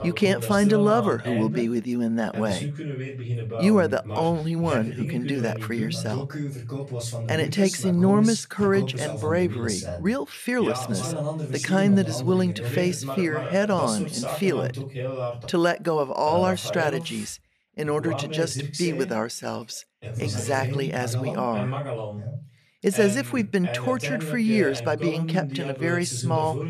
You can't find a lover who will be with you in that way. You are the only one who can do that for yourself. And it takes enormous courage and bravery, real fearlessness, the kind that is willing to face fear head on and feel it, to let go of all our strategies in order to just be with ourselves exactly as we are. It's as if we've been tortured for years by being kept in a very small,